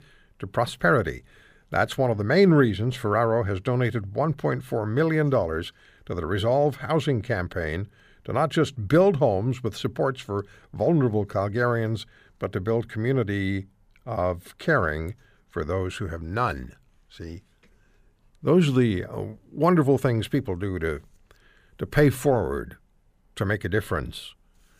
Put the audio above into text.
to prosperity. That's one of the main reasons Ferraro has donated $1.4 million. To the resolve housing campaign, to not just build homes with supports for vulnerable Calgarians, but to build community of caring for those who have none. See, those are the uh, wonderful things people do to, to pay forward, to make a difference,